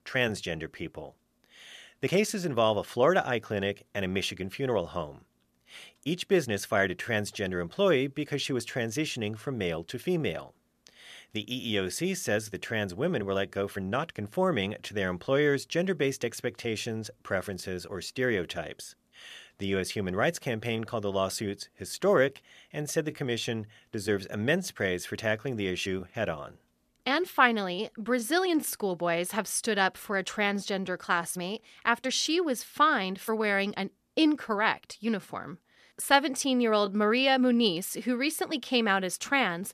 transgender people. The cases involve a Florida eye clinic and a Michigan funeral home. Each business fired a transgender employee because she was transitioning from male to female. The EEOC says that trans women were let go for not conforming to their employer's gender based expectations, preferences, or stereotypes. The U.S. Human Rights Campaign called the lawsuits historic and said the commission deserves immense praise for tackling the issue head on. And finally, Brazilian schoolboys have stood up for a transgender classmate after she was fined for wearing an incorrect uniform. 17 year old Maria Muniz, who recently came out as trans,